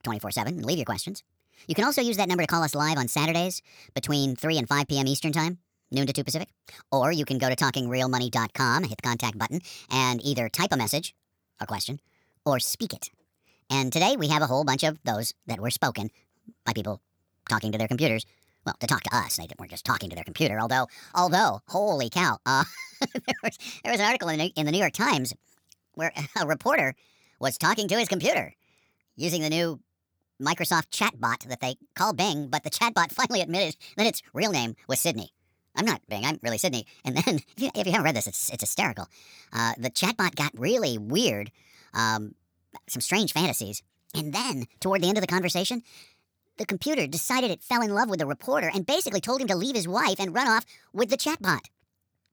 24-7 and leave your questions. You can also use that number to call us live on Saturdays between 3 and 5 p.m. Eastern Time, noon to 2 Pacific. Or you can go to TalkingRealMoney.com, hit the contact button, and either type a message or question or speak it. And today we have a whole bunch of those that were spoken by people talking to their computers well to talk to us they weren't just talking to their computer although although holy cow uh, there was there was an article in the new, in the New York Times where a reporter was talking to his computer using the new Microsoft chatbot that they call Bing but the chatbot finally admitted that its real name was Sydney I'm not Bing. I'm really Sydney. And then, if you if you haven't read this, it's it's hysterical. Uh, the chatbot got really weird, um, some strange fantasies, and then toward the end of the conversation, the computer decided it fell in love with the reporter and basically told him to leave his wife and run off with the chatbot.